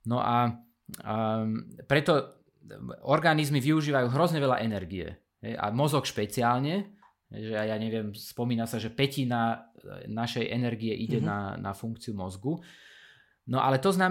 No a um, preto... Organizmy využívajú hrozne veľa energie. A mozog špeciálne. Že ja neviem, spomína sa, že petina našej energie ide mm-hmm. na, na funkciu mozgu. No ale to